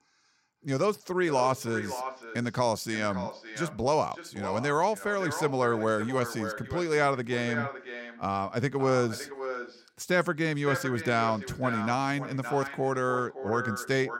you know those three losses in the coliseum just blowouts you know and they were all fairly similar where usc is completely out of the game uh, i think it was Stanford game, USC was down 29 in the fourth quarter. Oregon State,